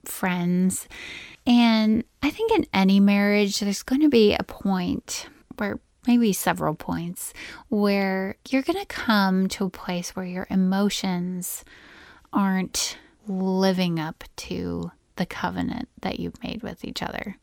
friends. And I think in any marriage there's going to be a point where maybe several points where you're going to come to a place where your emotions aren't living up to the covenant that you've made with each other.